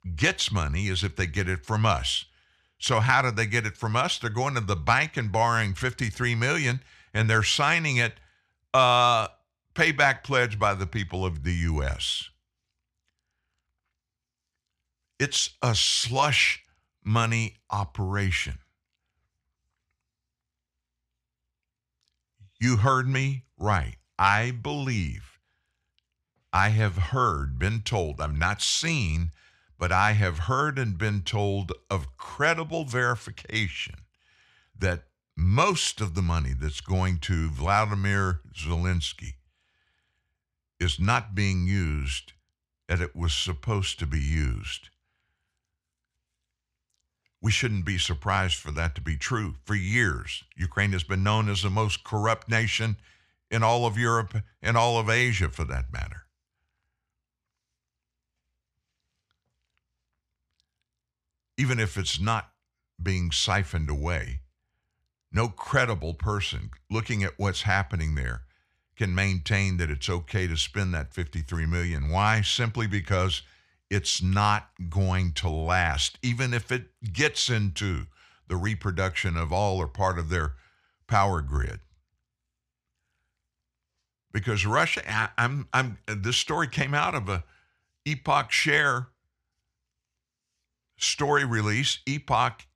gets money is if they get it from us. So how do they get it from us? They're going to the bank and borrowing fifty-three million and they're signing it a uh, payback pledge by the people of the US. It's a slush money operation. You heard me right. I believe I have heard, been told I'm not seen, but I have heard and been told of credible verification that most of the money that's going to Vladimir Zelensky is not being used as it was supposed to be used. We shouldn't be surprised for that to be true. For years, Ukraine has been known as the most corrupt nation in all of Europe and all of Asia for that matter. even if it's not being siphoned away no credible person looking at what's happening there can maintain that it's okay to spend that 53 million why simply because it's not going to last even if it gets into the reproduction of all or part of their power grid because Russia I, I'm I'm this story came out of a Epoch Share Story release. Epoch